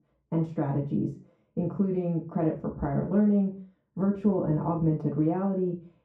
and strategies, including credit for prior learning. Virtual and augmented reality,